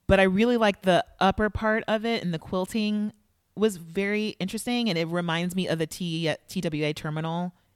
but I really like the upper part of it and the quilting was very interesting and it reminds me of the T TWA terminal